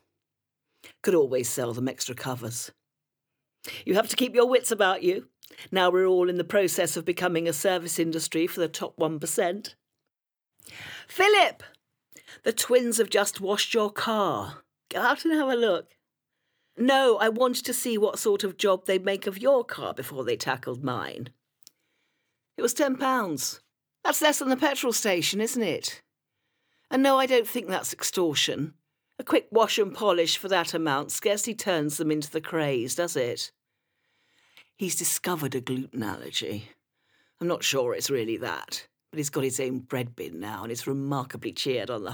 Could always sell them extra covers. You have to keep your wits about you. Now we're all in the process of becoming a service industry for the top 1%. Philip! the twins have just washed your car go out and have a look no i want to see what sort of job they'd make of your car before they tackled mine it was ten pounds that's less than the petrol station isn't it and no i don't think that's extortion a quick wash and polish for that amount scarcely turns them into the craze does it he's discovered a gluten allergy i'm not sure it's really that. And he's got his own bread bin now, and he's remarkably cheered on the